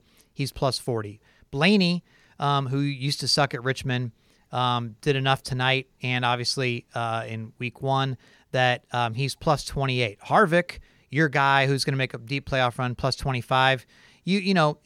He's plus 40. Blaney, um, who used to suck at Richmond, um, did enough tonight and obviously uh, in week one that um, he's plus 28. Harvick, your guy who's going to make a deep playoff run, plus 25. You, you know,